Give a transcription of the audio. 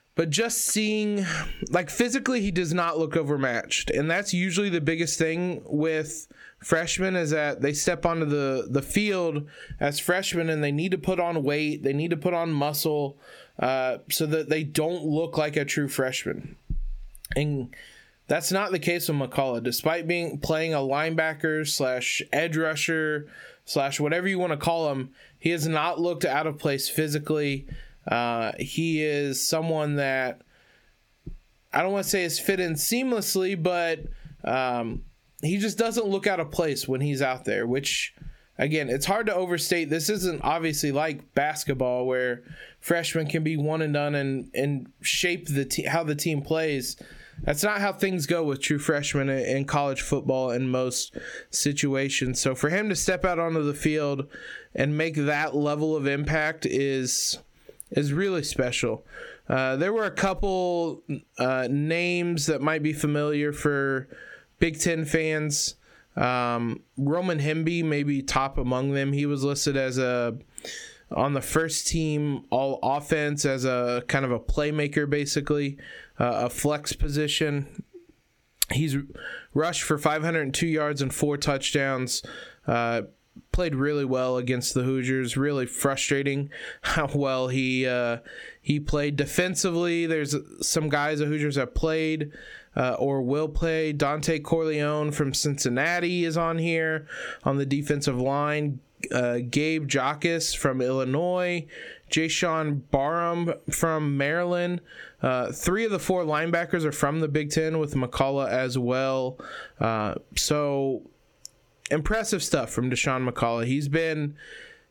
But just seeing, like, physically, he does not look overmatched. And that's usually the biggest thing with freshmen is that they step onto the, the field as freshmen and they need to put on weight. They need to put on muscle. Uh, so that they don't look like a true freshman. And that's not the case with McCullough. Despite being playing a linebacker, slash edge rusher, slash whatever you want to call him, he has not looked out of place physically. Uh he is someone that I don't want to say is fit in seamlessly, but um he just doesn't look out of place when he's out there, which again it's hard to overstate. This isn't obviously like basketball where Freshman can be one and done, and, and shape the t- how the team plays. That's not how things go with true freshmen in college football in most situations. So for him to step out onto the field and make that level of impact is is really special. Uh, there were a couple uh, names that might be familiar for Big Ten fans. Um, Roman Himby, maybe top among them. He was listed as a. On the first team, all offense as a kind of a playmaker, basically uh, a flex position. He's rushed for 502 yards and four touchdowns. Uh, played really well against the Hoosiers. Really frustrating how well he uh, he played defensively. There's some guys the Hoosiers have played uh, or will play. Dante Corleone from Cincinnati is on here on the defensive line. Uh, Gabe Jockus from Illinois, Jay Sean Barham from Maryland. Uh, three of the four linebackers are from the Big Ten with McCullough as well. Uh, so impressive stuff from Deshaun McCullough. He's been,